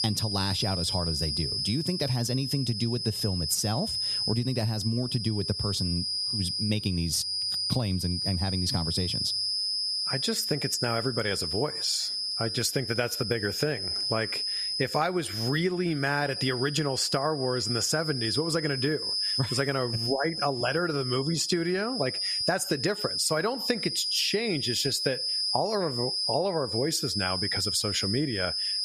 and to lash out as hard as they do? Do you think that has anything to do with the film itself? Or do you think that has more to do with the person who's making these claims and, and having these conversations? I just think it's now everybody has a voice. I just think that that's the bigger thing. Like, if I was really mad at the original Star Wars in the '70s, what was I going to do? was I going to write a letter to the movie studio? Like, that's the difference. So I don't think it's changed. It's just that all of all of our voices now, because of social media,